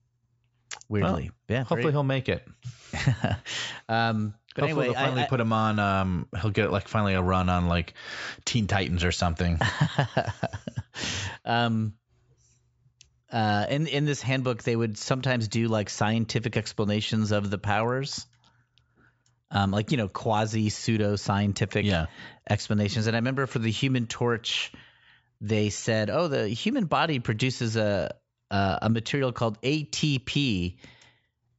Weirdly, well, yeah. Hopefully, very... he'll make it. um, but hopefully, they'll anyway, finally I, I, put him on. Um, he'll get like finally a run on like Teen Titans or something. um, uh, in in this handbook, they would sometimes do like scientific explanations of the powers. Um, like you know, quasi pseudo scientific yeah. explanations, and I remember for the Human Torch. They said, Oh, the human body produces a, uh, a material called ATP